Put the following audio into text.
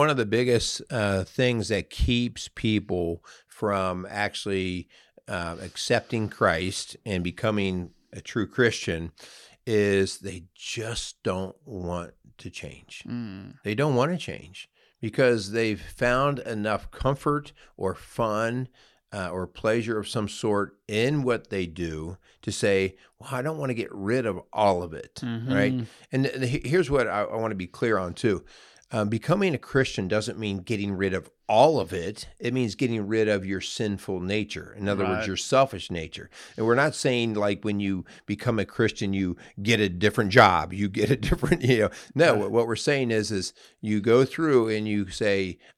one of the biggest uh, things that keeps people from actually uh, accepting Christ and becoming a true Christian is they just don't want to change. Mm. They don't want to change. Because they've found enough comfort or fun uh, or pleasure of some sort in what they do to say, well, I don't want to get rid of all of it, mm-hmm. right? And, and here's what I, I want to be clear on too. Um, becoming a christian doesn't mean getting rid of all of it it means getting rid of your sinful nature in other right. words your selfish nature and we're not saying like when you become a christian you get a different job you get a different you know no right. what we're saying is is you go through and you say